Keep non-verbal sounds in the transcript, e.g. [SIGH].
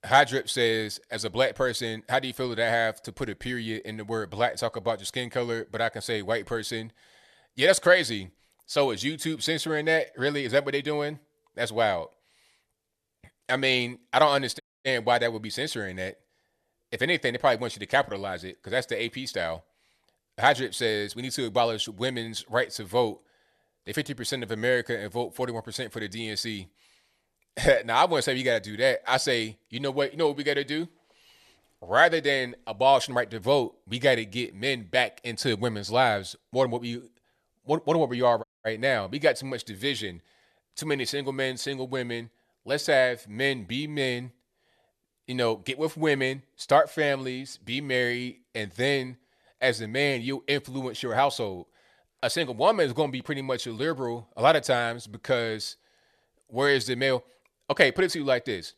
Hydrip says, as a black person, how do you feel that I have to put a period in the word black, talk about your skin color, but I can say white person? Yeah, that's crazy. So is YouTube censoring that? Really? Is that what they're doing? That's wild. I mean, I don't understand why that would be censoring that. If anything, they probably want you to capitalize it because that's the AP style. Hadrip says we need to abolish women's right to vote. They, fifty percent of America, and vote forty-one percent for the DNC. [LAUGHS] now I want not say you got to do that. I say you know what you know what we got to do. Rather than abolishing the right to vote, we got to get men back into women's lives more than what we more, more than what we are right now. We got too much division, too many single men, single women. Let's have men be men, you know, get with women, start families, be married, and then. As a man, you influence your household. A single woman is going to be pretty much a liberal a lot of times because where is the male okay, put it to you like this.